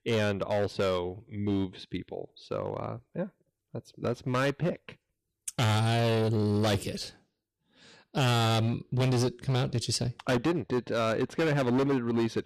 and also moves people so uh, yeah that's that's my pick i like it um, when does it come out did you say i didn't it uh, it's going to have a limited release